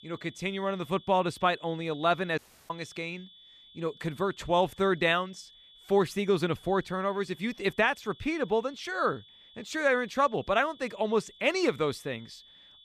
you know continue running the football despite only 11 as longest gain you know convert 12 third downs force seagulls into four turnovers if you th- if that's repeatable then sure and sure they're in trouble but i don't think almost any of those things